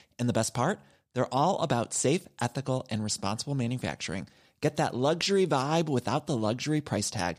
And the best part? They're all about safe, ethical, and responsible manufacturing. Get that luxury vibe without the luxury price tag.